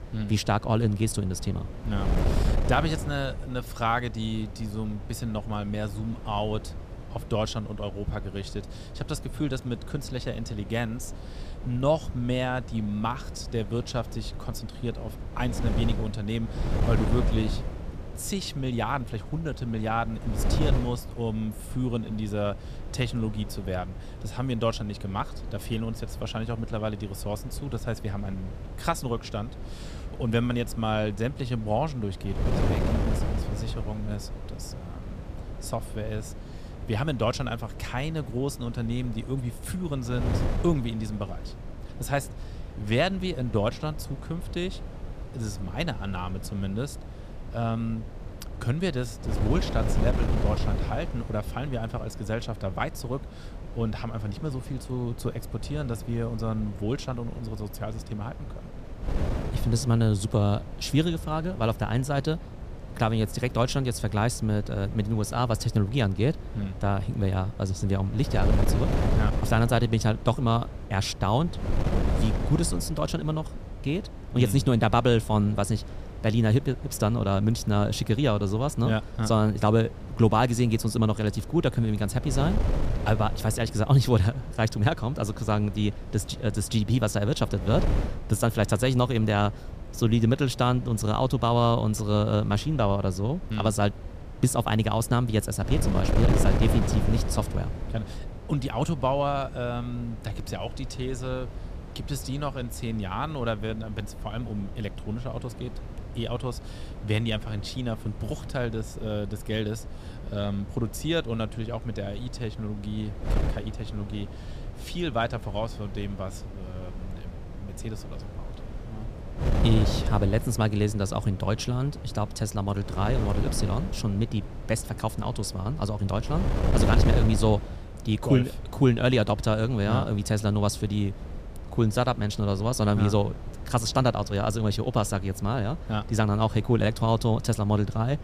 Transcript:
wie stark all-in gehst du in das Thema? Ja. Da habe ich jetzt eine, eine Frage, die, die so ein bisschen noch mal mehr Zoom-Out auf Deutschland und Europa gerichtet. Ich habe das Gefühl, dass mit künstlicher Intelligenz noch mehr die Macht der Wirtschaft sich konzentriert auf einzelne wenige Unternehmen, weil du wirklich zig Milliarden, vielleicht hunderte Milliarden investieren musst, um führend in dieser Technologie zu werden. Das haben wir in Deutschland nicht gemacht. Da fehlen uns jetzt wahrscheinlich auch mittlerweile die Ressourcen zu. Das heißt, wir haben einen krassen Rückstand. Und wenn man jetzt mal sämtliche Branchen durchgeht, ob das Banking ist, ob das Versicherung ist, ob das ähm, Software ist, wir haben in Deutschland einfach keine großen Unternehmen, die irgendwie führend sind, irgendwie in diesem Bereich. Das heißt, werden wir in Deutschland zukünftig, das ist meine Annahme zumindest, ähm, können wir das, das Wohlstandslevel in Deutschland halten oder fallen wir einfach als Gesellschaft da weit zurück und haben einfach nicht mehr so viel zu, zu exportieren, dass wir unseren Wohlstand und unsere Sozialsysteme halten können? Ich finde das immer eine super schwierige Frage, weil auf der einen Seite. Klar, wenn du jetzt direkt Deutschland jetzt vergleichst mit, äh, mit den USA, was Technologie angeht, mhm. da hinken wir ja, weiß nicht sind wir ja um Lichtjahre irgendwie zurück. Ja. Auf der anderen Seite bin ich halt doch immer erstaunt, wie gut es uns in Deutschland immer noch geht. Und mhm. jetzt nicht nur in der Bubble von, weiß nicht, Berliner Hip- Hip- Hipstern oder Münchner Schickeria oder sowas. Ne? Ja, ja. Sondern ich glaube, global gesehen geht es uns immer noch relativ gut, da können wir ganz happy sein. Aber ich weiß ehrlich gesagt auch nicht, wo der Reichtum herkommt. Also sozusagen das GDP, äh, was da erwirtschaftet wird, das ist dann vielleicht tatsächlich noch eben der. Solide Mittelstand, unsere Autobauer, unsere Maschinenbauer oder so, hm. aber es ist halt, bis auf einige Ausnahmen, wie jetzt SAP zum Beispiel, ist halt definitiv nicht Software. Und die Autobauer, ähm, da gibt es ja auch die These, gibt es die noch in zehn Jahren oder wenn es vor allem um elektronische Autos geht, E-Autos, werden die einfach in China für einen Bruchteil des, äh, des Geldes ähm, produziert und natürlich auch mit der AI-Technologie, KI-Technologie viel weiter voraus von dem, was äh, Mercedes oder so baut. Ja. Ich habe letztens mal gelesen, dass auch in Deutschland, ich glaube, Tesla Model 3 und Model Y schon mit die bestverkauften Autos waren, also auch in Deutschland. Also gar nicht mehr irgendwie so die coolen, coolen Early Adopter irgendwie, ja. ja, irgendwie Tesla nur was für die coolen Startup-Menschen oder sowas, sondern wie ja. so krasses Standardauto, ja. also irgendwelche Opas, sage ich jetzt mal, ja. ja. Die sagen dann auch, hey cool, Elektroauto, Tesla Model 3.